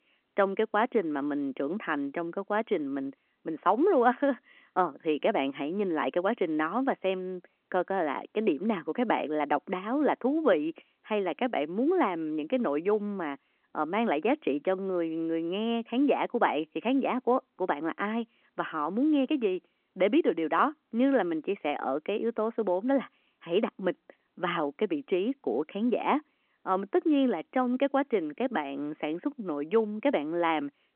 trong cái quá trình mà mình trưởng thành trong cái quá trình mình mình sống luôn. Đó. ờ thì các bạn hãy nhìn lại cái quá trình nó và xem coi coi lại cái điểm nào của các bạn là độc đáo, là thú vị hay là các bạn muốn làm những cái nội dung mà mang lại giá trị cho người người nghe khán giả của bạn thì khán giả của của bạn là ai và họ muốn nghe cái gì để biết được điều đó, như là mình chia sẻ ở cái yếu tố số 4 đó là hãy đặt mình vào cái vị trí của khán giả. À, tất nhiên là trong cái quá trình các bạn sản xuất nội dung các bạn làm